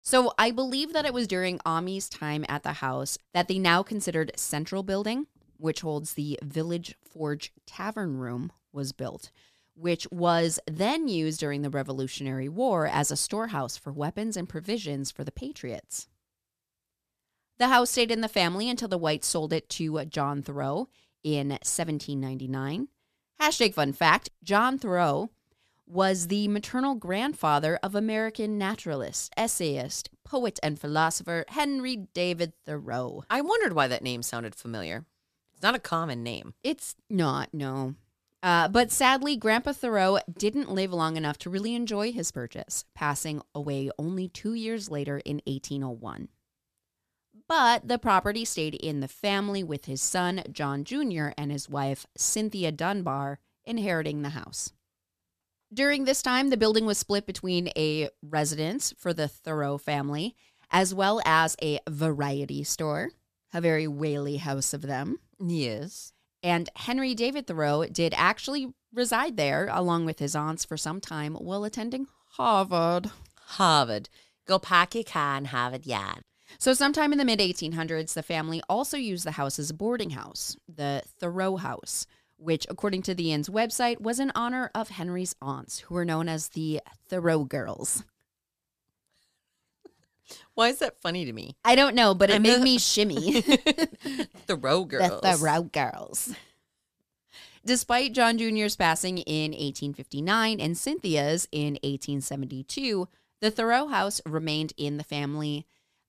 So I believe that it was during Ami's time at the house that they now considered Central Building. Which holds the Village Forge Tavern Room was built, which was then used during the Revolutionary War as a storehouse for weapons and provisions for the Patriots. The house stayed in the family until the Whites sold it to John Thoreau in 1799. Hashtag fun fact John Thoreau was the maternal grandfather of American naturalist, essayist, poet, and philosopher Henry David Thoreau. I wondered why that name sounded familiar. Not a common name. It's not no, uh, but sadly, Grandpa Thoreau didn't live long enough to really enjoy his purchase, passing away only two years later in eighteen o one. But the property stayed in the family with his son John Jr. and his wife Cynthia Dunbar inheriting the house. During this time, the building was split between a residence for the Thoreau family as well as a variety store, a very Whaley house of them. Yes. And Henry David Thoreau did actually reside there along with his aunts for some time while attending Harvard. Harvard. Go pack your car and Harvard, yeah. So, sometime in the mid 1800s, the family also used the house as a boarding house, the Thoreau House, which, according to the inn's website, was in honor of Henry's aunts, who were known as the Thoreau Girls. Why is that funny to me? I don't know, but it I'm made a- me shimmy. Thoreau girls. The Thoreau girls. Despite John Jr.'s passing in 1859 and Cynthia's in 1872, the Thoreau house remained in the family